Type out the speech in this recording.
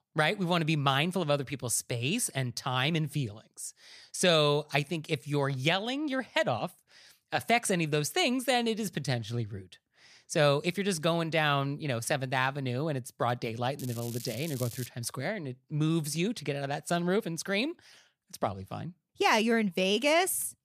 right? We want to be mindful of other people's space and time and feelings. So I think if you're yelling your head off affects any of those things, then it is potentially rude. So if you're just going down, you know, seventh Avenue and it's broad daylight in the middle of the day and you're going through Times Square and it moves you to get out of that sunroof and scream, it's probably fine. Yeah. You're in Vegas.